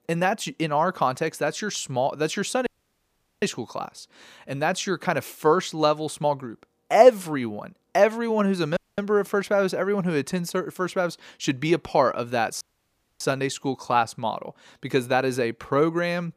And that's in our context, that's your small that's your Sunday school class. And that's your kind of first level small group. Everyone, everyone who's a member of First Baptist, everyone who attends First Baptist should be a part of that Sunday school class model because that is a program